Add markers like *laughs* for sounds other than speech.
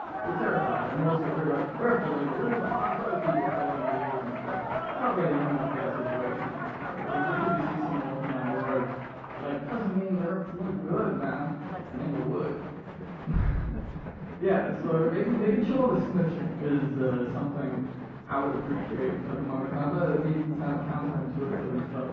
we're terrified. And also, we're like, we're following the rules. Why aren't those people following the rules and stuff? Not really knowing what their situation is, you know. Like, just because you see someone walking down the road, like, doesn't mean they're up to no good, man. And then you would. *laughs* yeah, so maybe, maybe chill on the snitching is uh, something. I would appreciate at the moment. So I know that may sound counterintuitive and stuff,